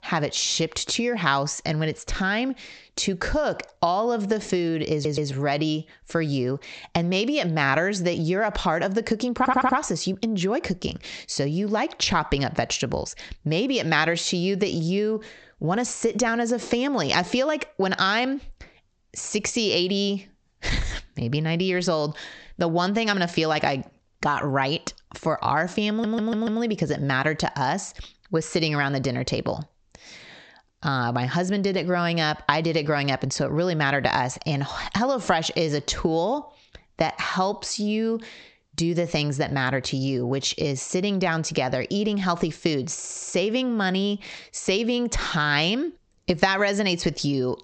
have it shipped to your house, and when it's time to cook, all of the food is ready? For you and maybe it matters that you're a part of the cooking process you enjoy cooking so you like chopping up vegetables maybe it matters to you that you want to sit down as a family i feel like when i'm 60 80 maybe 90 years old the one thing i'm going to feel like i got right for our family because it mattered to us was sitting around the dinner table uh, my husband did it growing up i did it growing up and so it really mattered to us and hello is a tool that helps you do the things that matter to you, which is sitting down together, eating healthy foods, saving money, saving time. If that resonates with you,